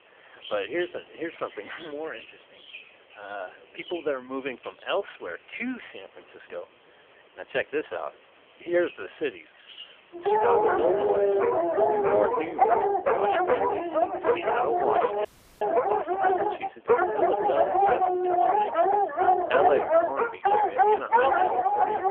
But here's an, here's something more interesting. Uh, people that are moving from elsewhere to San Francisco. Now, check this out. Here's the cities Chicago, Illinois, New York, New York, Washington, D.C., Seattle, Washington, Boston, Massachusetts, Philadelphia, Pennsylvania, L.A. in the Long Beach area, Anaheim, California,